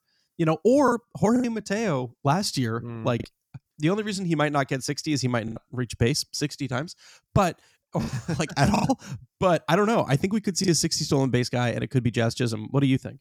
you know, or Jorge Mateo last year, mm. like, the only reason he might not get 60 is he might not reach base 60 times, but oh, like at all. But I don't know. I think we could see a 60 stolen base guy and it could be Jazz Chisholm. What do you think?